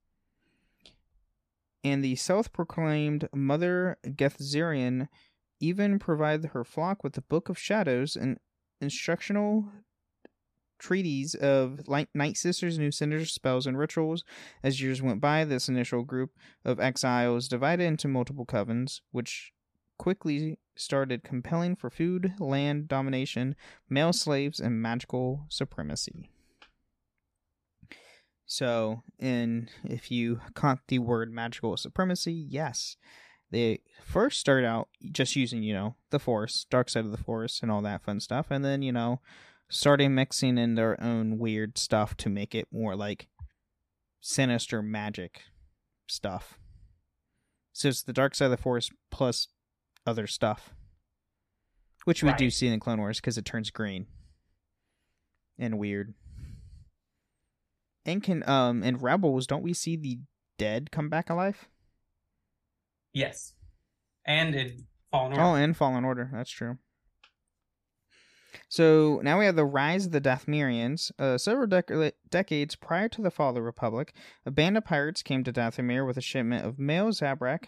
And the self-proclaimed Mother Gethsirian even provided her flock with the Book of Shadows and instructional treaties of light, night sisters, new sinners, spells, and rituals. As years went by, this initial group of exiles divided into multiple covens, which quickly started compelling for food, land domination, male slaves, and magical supremacy. So, and if you caught the word "magical supremacy," yes, they first start out just using, you know, the Force, dark side of the Force, and all that fun stuff, and then, you know, starting mixing in their own weird stuff to make it more like sinister magic stuff. So it's the dark side of the Force plus other stuff, which we right. do see in Clone Wars because it turns green and weird. And can um and rebels don't we see the dead come back alive? Yes, and in fallen order. Oh, and fallen order. That's true. So, now we have the rise of the Dathomirians. Uh, several de- decades prior to the fall of the Republic, a band of pirates came to Dathomir with a shipment of male Zabrak,